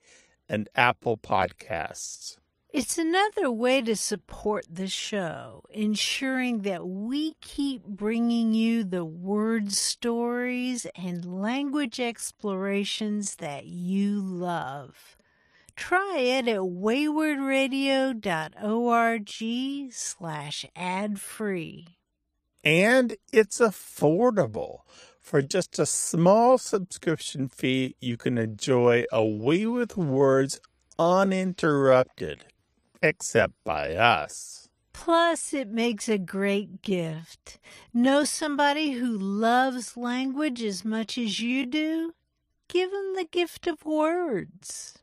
and Apple Podcasts. It's another way to support the show, ensuring that we keep bringing you the word stories and language explorations that you love. Try it at waywardradio.org slash adfree. And it's affordable. For just a small subscription fee, you can enjoy Away with Words uninterrupted, except by us. Plus, it makes a great gift. Know somebody who loves language as much as you do? Give them the gift of words.